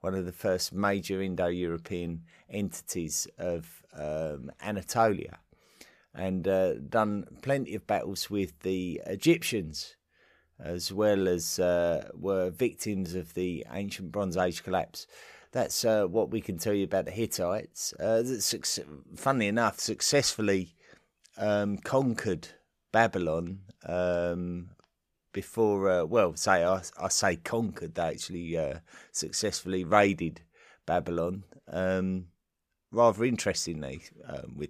one of the first major Indo-European entities of um, Anatolia, and uh, done plenty of battles with the Egyptians, as well as uh, were victims of the ancient Bronze Age collapse. That's uh, what we can tell you about the Hittites. uh, Funnily enough, successfully um, conquered babylon um before uh, well say I, I say conquered they actually uh, successfully raided babylon um rather interestingly um,